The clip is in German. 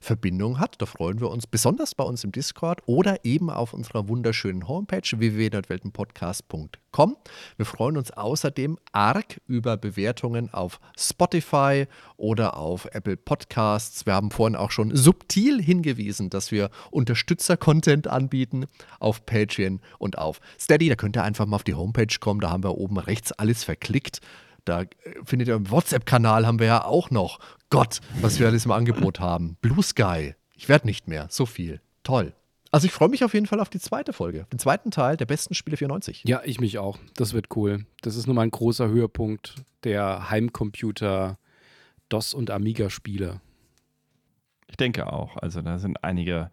Verbindung habt. Da freuen wir uns besonders bei uns im Discord oder eben auf unserer wunderschönen Homepage www.podcast.com. Wir freuen uns außerdem arg über Bewertungen auf Spotify oder auf Apple Podcasts. Wir haben vorhin auch schon subtil hingewiesen, dass wir Unterstützer-Content anbieten auf Patreon und auf Steady. Da könnt ihr einfach mal auf die Homepage kommen. Da haben wir oben rechts alles verklickt. Da findet ihr im WhatsApp-Kanal haben wir ja auch noch. Gott, was wir alles im Angebot haben. Blue Sky. Ich werde nicht mehr. So viel. Toll. Also ich freue mich auf jeden Fall auf die zweite Folge, den zweiten Teil der besten Spiele '94. Ja, ich mich auch. Das wird cool. Das ist nun mal ein großer Höhepunkt der Heimcomputer-DOS- und Amiga-Spiele. Ich denke auch. Also da sind einige